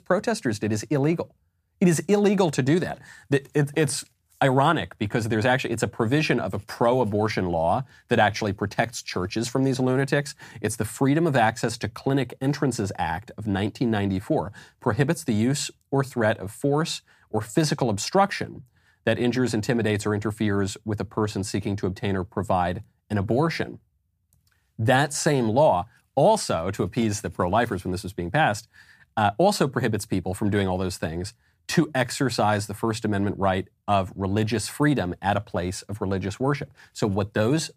protesters did is illegal. It is illegal to do that. It, it's Ironic because there's actually, it's a provision of a pro-abortion law that actually protects churches from these lunatics. It's the Freedom of Access to Clinic Entrances Act of 1994, prohibits the use or threat of force or physical obstruction that injures, intimidates, or interferes with a person seeking to obtain or provide an abortion. That same law also, to appease the pro-lifers when this was being passed, uh, also prohibits people from doing all those things. To exercise the First Amendment right of religious freedom at a place of religious worship. So what those